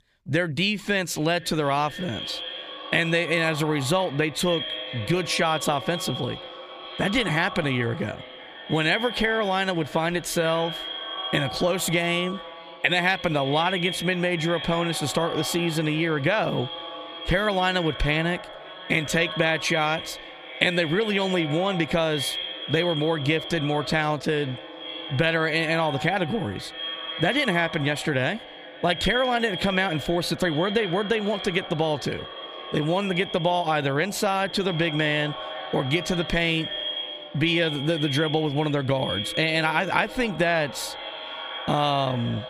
Their defense led to their offense, and they, and as a result, they took good shots offensively. That didn't happen a year ago. Whenever Carolina would find itself in a close game, and it happened a lot against mid-major opponents to start the season a year ago, Carolina would panic and take bad shots, and they really only won because they were more gifted, more talented, better in, in all the categories. That didn't happen yesterday. Like Carolina didn't come out and force the three. Where'd they where they want to get the ball to? They wanted to get the ball either inside to their big man or get to the paint via the, the, the dribble with one of their guards. And I, I think that's um